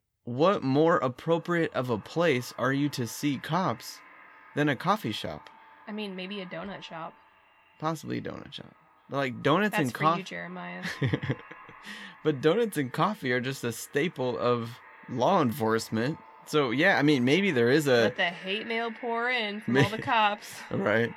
what more appropriate of a place are you to see cops than a coffee shop? I mean, maybe a donut shop. Possibly a donut shop, but like donuts That's and coffee, Jeremiah. but donuts and coffee are just a staple of law enforcement. So, yeah, I mean, maybe there is a... Let the hate mail pour in from all the cops. right.